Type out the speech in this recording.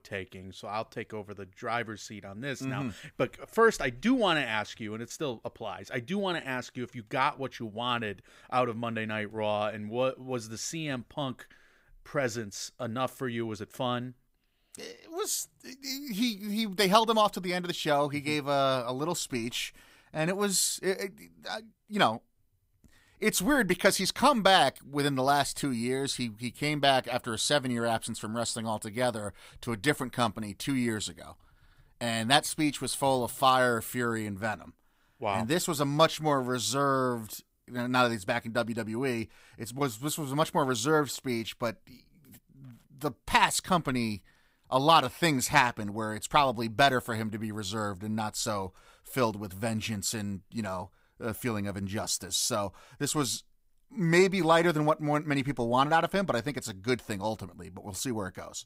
so i'll take over the driver's seat on this mm-hmm. now but first i do want to ask you and it still applies i do want to ask you if you got what you wanted out of monday night raw and what was the cm punk presence enough for you was it fun it was He, he they held him off to the end of the show he gave a, a little speech and it was it, it, you know it's weird because he's come back within the last two years he he came back after a seven year absence from wrestling altogether to a different company two years ago, and that speech was full of fire, fury, and venom Wow, and this was a much more reserved you know, now that he's back in w w e it's was this was a much more reserved speech, but the past company a lot of things happened where it's probably better for him to be reserved and not so filled with vengeance and you know. A feeling of injustice so this was maybe lighter than what more, many people wanted out of him but i think it's a good thing ultimately but we'll see where it goes